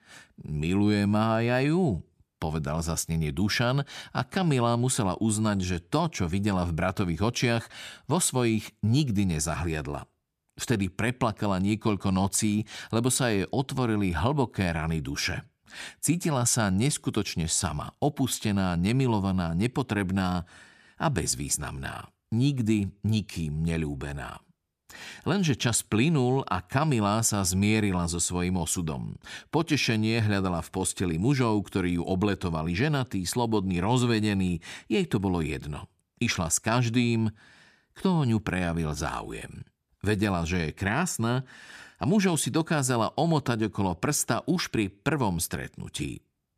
Miluje ma aj, aj ju, povedal zasnenie Dušan a Kamila musela uznať, že to, čo videla v bratových očiach, vo svojich nikdy nezahliadla. Vtedy preplakala niekoľko nocí, lebo sa jej otvorili hlboké rany duše. Cítila sa neskutočne sama, opustená, nemilovaná, nepotrebná a bezvýznamná. Nikdy nikým nelúbená. Lenže čas plynul a Kamila sa zmierila so svojím osudom. Potešenie hľadala v posteli mužov, ktorí ju obletovali ženatí, slobodní, rozvedení, jej to bolo jedno. Išla s každým, kto o ňu prejavil záujem. Vedela, že je krásna a mužov si dokázala omotať okolo prsta už pri prvom stretnutí.